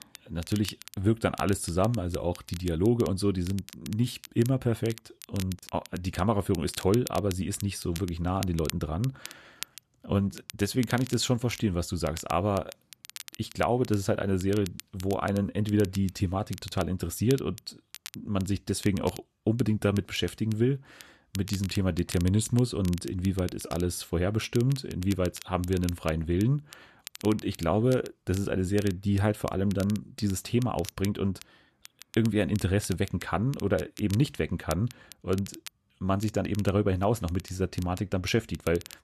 natürlich wirkt dann alles zusammen. Also auch die Dialoge und so, die sind nicht immer perfekt. Und die Kameraführung ist toll, aber sie ist nicht so wirklich nah an den Leuten dran. Und deswegen kann ich das schon verstehen, was du sagst. Aber ich glaube, das ist halt eine Serie, wo einen entweder die Thematik total interessiert und man sich deswegen auch unbedingt damit beschäftigen will, mit diesem Thema Determinismus und inwieweit ist alles vorherbestimmt, inwieweit haben wir einen freien Willen. Und ich glaube, das ist eine Serie, die halt vor allem dann dieses Thema aufbringt und irgendwie ein Interesse wecken kann oder eben nicht wecken kann und man sich dann eben darüber hinaus noch mit dieser Thematik dann beschäftigt, weil